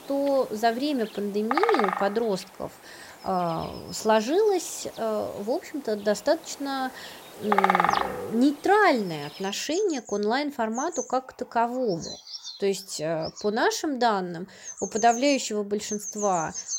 за время пандемии у подростков сложилось, в общем-то, достаточно нейтральное отношение к онлайн-формату как к таковому. То есть, по нашим данным, у подавляющего большинства